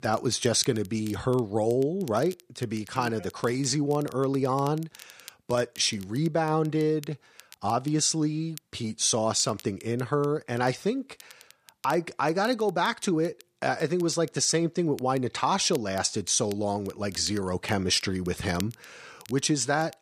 was just going to be her role, right? To be kind of the crazy one early on, but she rebounded. Obviously, Pete saw something in her, and I think I I got to go back to it. I think it was like the same thing with why Natasha lasted so long with like zero chemistry with him, which is that